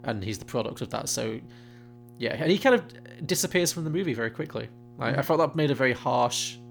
and he's the product of that. So, yeah, and he kind of disappears from the movie very quickly. Like, mm-hmm. I thought that made a very harsh.